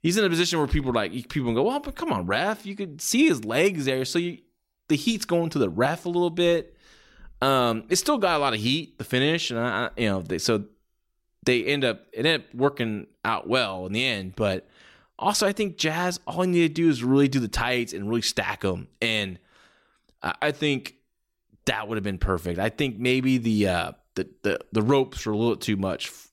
He's in a position where people are like people go, well, but come on, ref, you could see his legs there, so you. The heat's going to the ref a little bit. Um, it still got a lot of heat. The finish, and I, you know, they, so they end up it ended up working out well in the end. But also, I think Jazz all you need to do is really do the tights and really stack them, and I, I think that would have been perfect. I think maybe the, uh, the the the ropes were a little too much to,